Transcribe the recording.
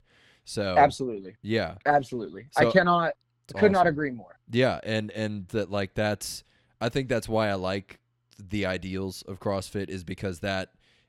So, absolutely, yeah, absolutely. So, I cannot, could awesome. not agree more. Yeah, and and that, like, that's I think that's why I like the ideals of CrossFit is because that